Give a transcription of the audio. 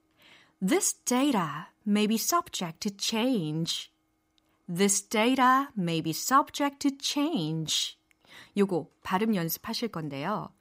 This d a t may be subject to change. This data may be subject to change. 요거 발음 연습하실 건데요.